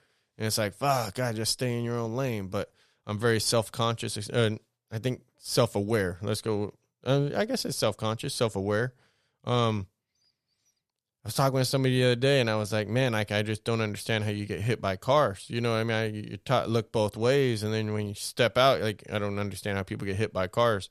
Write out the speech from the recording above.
it's like, fuck, I just stay in your own lane. But I'm very self conscious. Uh, I think self aware. Let's go. Uh, I guess it's self conscious, self aware. Um, I was talking with somebody the other day, and I was like, man, like, I just don't understand how you get hit by cars. You know what I mean? I, you t- look both ways, and then when you step out, like, I don't understand how people get hit by cars.